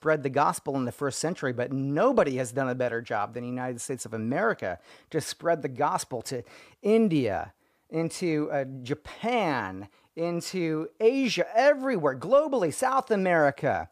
the gospel in the first century, but nobody has done a better job than the United States of America to spread the gospel to India, into uh, Japan, into Asia, everywhere, globally, South America,